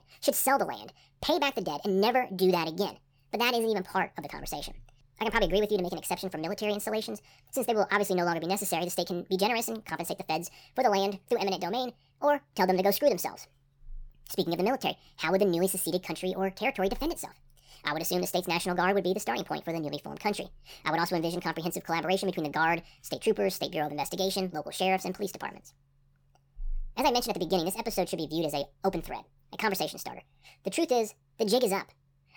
should sell the land, pay back the debt, and never do that again. But that isn't even part of the conversation. I can probably agree with you to make an exception for military installations. Since they will obviously no longer be necessary, the state can be generous and compensate the feds for the land through eminent domain or Tell them to go screw themselves. Speaking of the military, how would the newly seceded country or territory defend itself? I would assume the state's National Guard would be the starting point for the newly formed country. I would also envision comprehensive collaboration between the Guard, state troopers, state bureau of investigation, local sheriffs, and police departments. As I mentioned at the beginning, this episode should be viewed as an open thread, a conversation starter. The truth is, the jig is up.